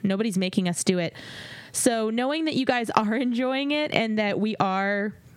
nobody's making us do it so knowing that you guys are enjoying it and that we are